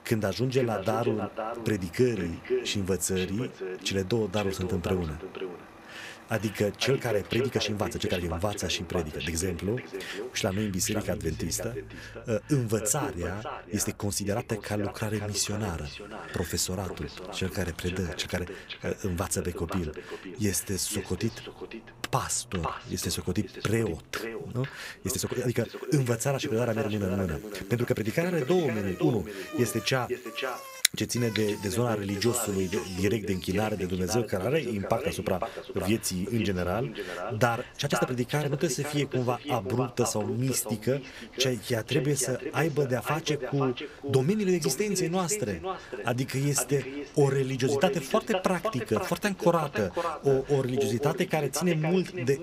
Când ajunge la darul Predicării și învățării Cele două daruri sunt împreună Adică cel care predică și învață Cel care învață și predică De exemplu și la noi în Biserica Adventistă Învățarea Este considerată ca lucrare misionară profesoratul, cel care predă, cel care uh, învață pe copil, este socotit pastor, este socotit preot, nu? Este socotit, adică învățarea și predarea merg mână în mână. Pentru că predicarea are două meniri. Unul este cea ce ține de, de zona religiosului de, direct de închinare de Dumnezeu, care are impact asupra vieții în general, dar și această predicare nu trebuie să fie cumva abruptă sau mistică, ci ea trebuie să aibă de a face cu domeniile existenței noastre. Adică este o religiozitate foarte practică, foarte ancorată, o, o religiozitate care ține mult de